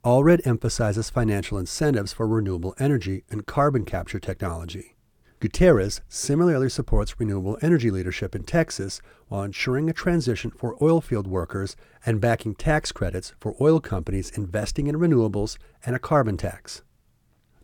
alred emphasizes financial incentives for renewable energy and carbon capture technology gutierrez similarly supports renewable energy leadership in texas while ensuring a transition for oil field workers and backing tax credits for oil companies investing in renewables and a carbon tax